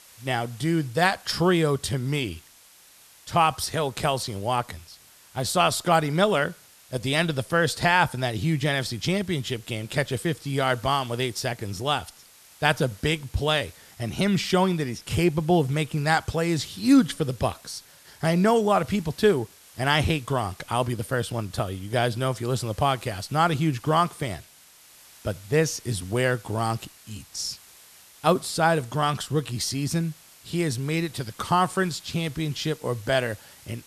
Now, dude, that trio to me tops Hill, Kelsey, and Watkins. I saw Scotty Miller. At the end of the first half in that huge NFC championship game, catch a 50-yard bomb with 8 seconds left. That's a big play, and him showing that he's capable of making that play is huge for the Bucks. I know a lot of people too, and I hate Gronk. I'll be the first one to tell you. You guys know if you listen to the podcast, not a huge Gronk fan, but this is where Gronk eats. Outside of Gronk's rookie season, he has made it to the conference championship or better in